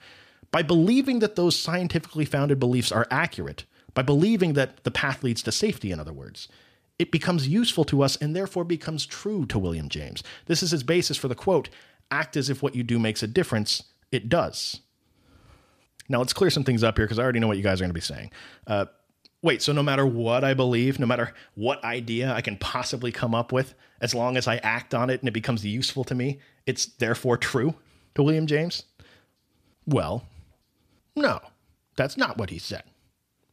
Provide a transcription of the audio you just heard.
by believing that those scientifically founded beliefs are accurate, by believing that the path leads to safety, in other words, it becomes useful to us and therefore becomes true to William James. This is his basis for the quote Act as if what you do makes a difference. It does. Now let's clear some things up here because I already know what you guys are going to be saying. Uh, wait, so no matter what I believe, no matter what idea I can possibly come up with, as long as I act on it and it becomes useful to me, it's therefore true to William James? Well, no, that's not what he said.